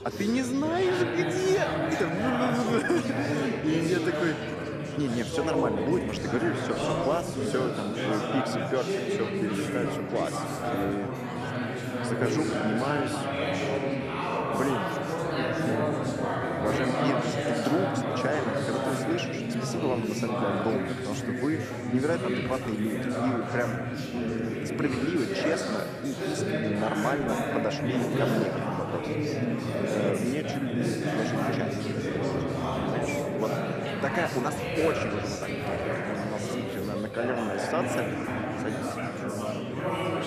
а ты не знаешь где. И, там... и я такой, не, не, все нормально будет, может договорились, все, все класс, все там пиксель перфект, все пересчитаю, все класс. И захожу, поднимаюсь. Блин, уважаемый клиент, если ты вдруг случайно, это когда ты услышишь, спасибо вам на самом деле огромное, потому что вы невероятно адекватные люди и прям справедливо, честно и искренне, нормально подошли ко мне в этом вопросе мне чуть ли не предложили чай в этот момент. Понимаешь? вот такая у нас очень уже вот так вот так насыщенная, накаленная ситуация. Садись, что, вот, давай. А,